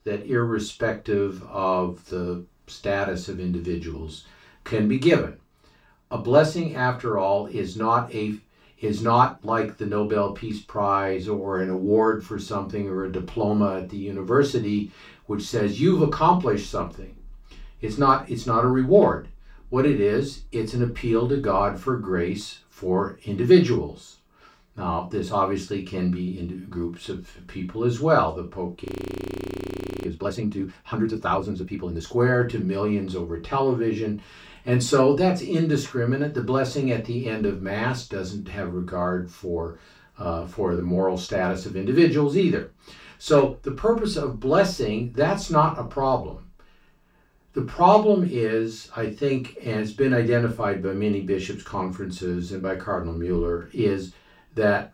that, irrespective of the status of individuals, can be given. A blessing, after all, is not, a, is not like the Nobel Peace Prize or an award for something or a diploma at the university which says you've accomplished something. It's not, it's not a reward. What it is, it's an appeal to God for grace for individuals. Now, this obviously can be in groups of people as well. The Pope gives blessing to hundreds of thousands of people in the square, to millions over television. And so that's indiscriminate. The blessing at the end of Mass doesn't have regard for, uh, for the moral status of individuals either. So, the purpose of blessing, that's not a problem. The problem is, I think has been identified by many bishops conferences and by Cardinal Mueller is that